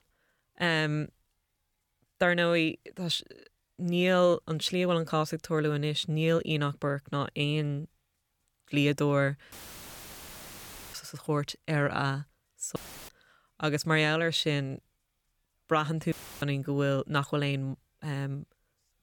Darnoi, does Neil and Schlewall and Torlo and Neil Enoch Burke not in Leador exasas Hort era son August Mariella or Shin Brahanthubilgan in Guel, um